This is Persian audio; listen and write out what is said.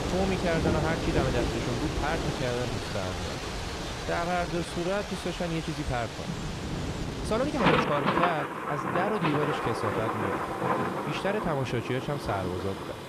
هو میکردن و هر چی دم دستشون بود پرت میکردن رو صحنه در هر دو صورت دوست داشتن یه چیزی پرت کنن سالونی که هانا توش کار میکرد از در و دیوارش کسافت میریخت بیشتر تماشاچیاش هم سربازا بودن